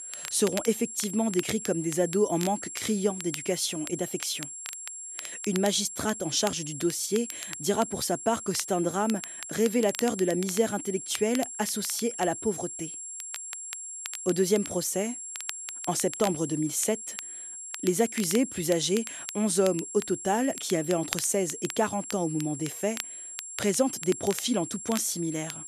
seront effectivement décrits comme des ados en manque criant d'éducation et d'affection. Une magistrate en charge du dossier dira pour sa part que c'est un drame révélateur de la misère intellectuelle associée à la pauvreté au deuxième procès en septembre 2007, les accusés plus âgés onze hommes au total qui avaient entre seize et quarante ans au moment des faits présentent des profils en tout point similaires.